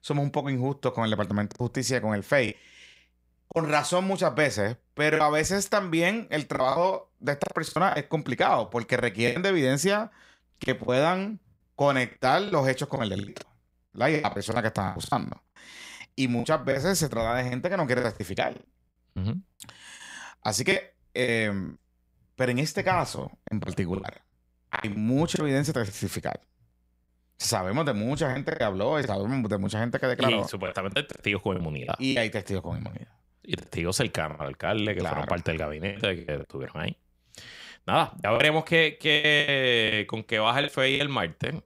somos un poco injustos con el Departamento de Justicia, y con el Fei, con razón muchas veces, pero a veces también el trabajo de estas personas es complicado porque requieren de evidencia que puedan conectar los hechos con el delito ¿verdad? y a la persona que están acusando y muchas veces se trata de gente que no quiere testificar, uh-huh. así que, eh, pero en este caso en particular hay mucha evidencia testificada. Sabemos de mucha gente que habló y sabemos de mucha gente que declaró. Y supuestamente hay testigos con inmunidad. Y hay testigos con inmunidad. Y testigos cercanos al alcalde, que claro. fueron parte del gabinete, que estuvieron ahí. Nada, ya veremos que, que, con qué baja el FEI el martes.